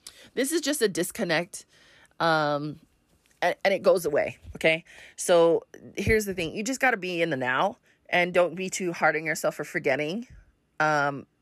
this is just a disconnect. Um, and it goes away okay so here's the thing you just gotta be in the now and don't be too hard on yourself for forgetting um